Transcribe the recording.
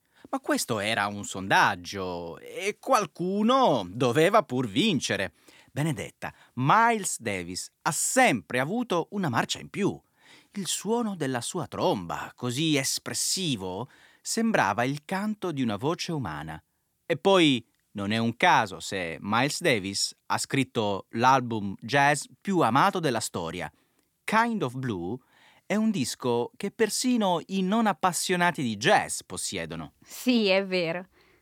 ma questo era un sondaggio e qualcuno doveva pur vincere. Benedetta, Miles Davis ha sempre avuto una marcia in più. Il suono della sua tromba, così espressivo, sembrava il canto di una voce umana. E poi non è un caso se Miles Davis ha scritto l'album jazz più amato della storia, Kind of Blue. È un disco che persino i non appassionati di jazz possiedono. Sì, è vero.